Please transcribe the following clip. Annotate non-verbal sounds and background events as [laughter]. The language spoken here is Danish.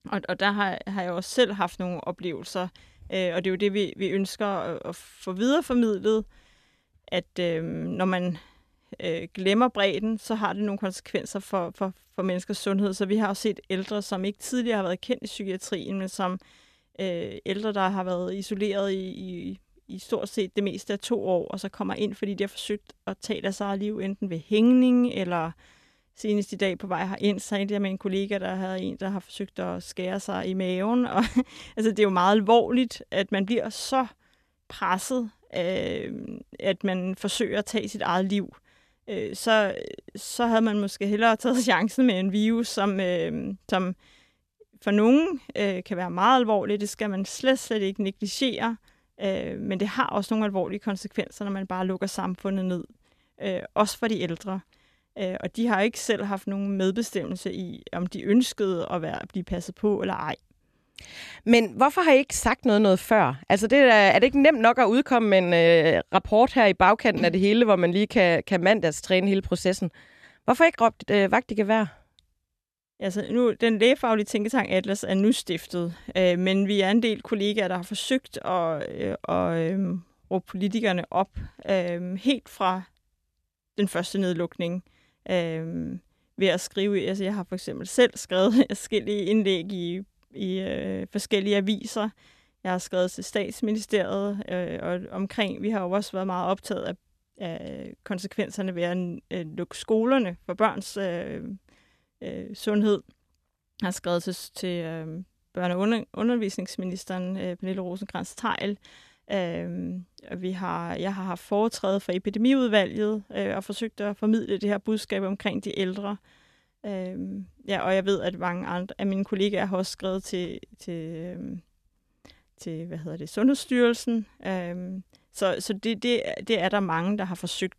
og, og der har, har jeg også selv haft nogle oplevelser. Øh, og det er jo det, vi vi ønsker at, at få videreformidlet, at øh, når man glemmer bredden, så har det nogle konsekvenser for, for, for menneskers sundhed. Så vi har jo set ældre, som ikke tidligere har været kendt i psykiatrien, men som øh, ældre, der har været isoleret i, i, i stort set det meste af to år, og så kommer ind, fordi de har forsøgt at tage deres eget liv, enten ved hængning, eller senest i dag på vej har ind, har jeg med en kollega, der havde en, der har forsøgt at skære sig i maven. Og, altså, Det er jo meget alvorligt, at man bliver så presset, øh, at man forsøger at tage sit eget liv. Så, så havde man måske hellere taget chancen med en virus, som, som for nogen kan være meget alvorlig. Det skal man slet, slet ikke negligere. Men det har også nogle alvorlige konsekvenser, når man bare lukker samfundet ned. Også for de ældre. Og de har ikke selv haft nogen medbestemmelse i, om de ønskede at blive passet på eller ej. Men hvorfor har I ikke sagt noget, noget før? Altså det er, er, det ikke nemt nok at udkomme en øh, rapport her i bagkanten af det hele, hvor man lige kan, kan mandags træne hele processen? Hvorfor ikke råbt øh, vagt i gevær? Altså, nu, den lægefaglige tænketang Atlas er nu stiftet, øh, men vi er en del kollegaer, der har forsøgt at, øh, at øh, råbe politikerne op øh, helt fra den første nedlukning øh, ved at skrive. Altså, jeg har for eksempel selv skrevet forskellige [laughs] indlæg i i øh, forskellige aviser. Jeg har skrevet til statsministeriet øh, og omkring, vi har jo også været meget optaget af, af konsekvenserne ved at øh, lukke skolerne for børns øh, øh, sundhed. Jeg har skrevet til, til øh, børne- øh, øh, og undervisningsministeren Pernille Rosengræns Teil. Jeg har haft foretrædet for epidemiudvalget øh, og forsøgt at formidle det her budskab omkring de ældre Øhm, ja, og jeg ved, at mange andre, af mine kollegaer har også skrevet til Sundhedsstyrelsen. Så det er der mange, der har